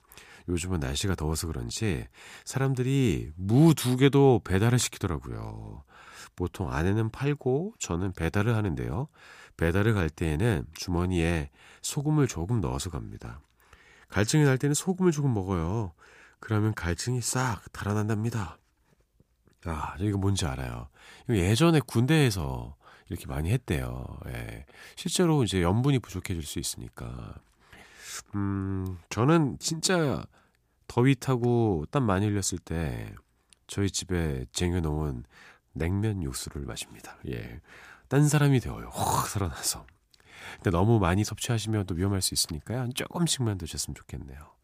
요즘은 날씨가 더워서 그런지 사람들이 무두 개도 배달을 시키더라고요. 보통 아내는 팔고 저는 배달을 하는데요. 배달을 갈 때에는 주머니에 소금을 조금 넣어서 갑니다. 갈증이 날 때는 소금을 조금 먹어요. 그러면 갈증이 싹 달아난답니다. 아, 이거 뭔지 알아요. 예전에 군대에서 이렇게 많이 했대요. 예, 실제로 이제 염분이 부족해질 수 있으니까. 음 저는 진짜 더위 타고 땀 많이 흘렸을 때 저희 집에 쟁여놓은 냉면 육수를 마십니다 예, 딴 사람이 되어요 확 살아나서 근데 너무 많이 섭취하시면 또 위험할 수 있으니까요 조금씩만 드셨으면 좋겠네요